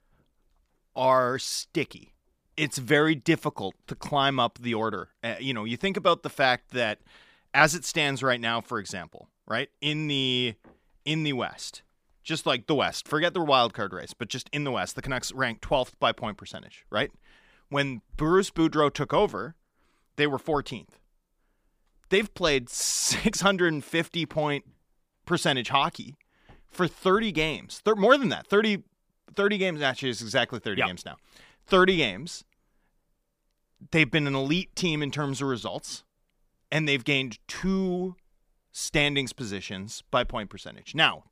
are sticky. It's very difficult to climb up the order. Uh, you know, you think about the fact that, as it stands right now, for example, right in the in the West, just like the West, forget the wild card race, but just in the West, the Canucks ranked 12th by point percentage. Right when Bruce Boudreau took over, they were 14th. They've played 650 point percentage hockey for 30 games. Th- more than that, 30, 30 games actually is exactly 30 yeah. games now. 30 games. They've been an elite team in terms of results, and they've gained two standings positions by point percentage. Now,